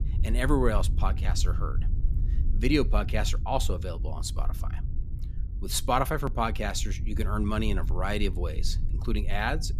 and everywhere else, podcasts are heard. Video podcasts are also available on Spotify with spotify for podcasters you can earn money in a variety of ways including ads